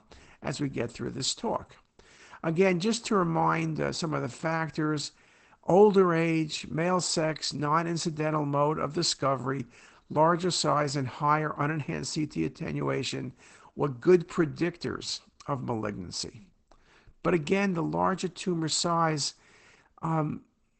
as we get through this talk. Again, just to remind uh, some of the factors older age, male sex, non incidental mode of discovery. Larger size and higher unenhanced CT attenuation were good predictors of malignancy. But again, the larger tumor size, um,